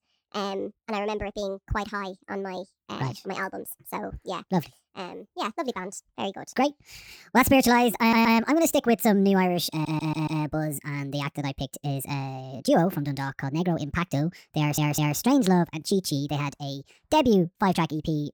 um and I remember it being quite high on my uh, right. on my albums, so yeah, lovely, um yeah, lovely band, very good, great. Well, that's spiritualized. Um, I'm going to stick with some new Irish uh, buzz. And the act that I picked is a duo from Dundalk called Negro Impacto. They are Strange Love and Chi Chi. They had a debut five-track EP